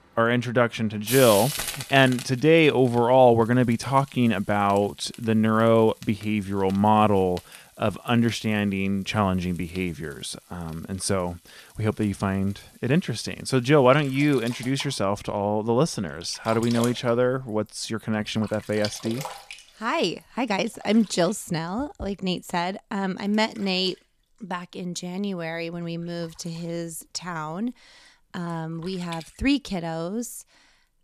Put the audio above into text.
our introduction to Jill. And today, overall, we're going to be talking about the neurobehavioral model of understanding challenging behaviors. Um, and so, we hope that you find it interesting. So, Jill, why don't you introduce yourself to all the listeners? How do we know each other? What's your connection with FASD? Hi, hi guys. I'm Jill Snell. Like Nate said, um, I met Nate back in January when we moved to his town. Um, we have three kiddos. Uh,